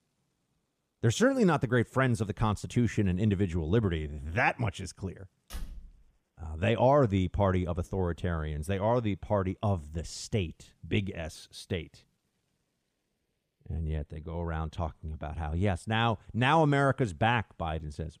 They're certainly not the great friends of the Constitution and individual liberty. That much is clear. Uh, they are the party of authoritarians. They are the party of the state. Big S state. And yet they go around talking about how, yes, now now America's back. Biden says